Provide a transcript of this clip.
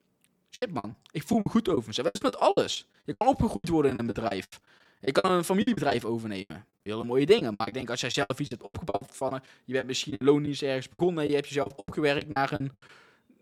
shit man, ik voel me goed over mezelf. Dat is met alles. Je kan opgegroeid worden in een bedrijf. Je kan een familiebedrijf overnemen. Hele mooie dingen. Maar ik denk, als jij zelf iets hebt opgebouwd, van je bent misschien een loon ergens begonnen. en je hebt jezelf opgewerkt naar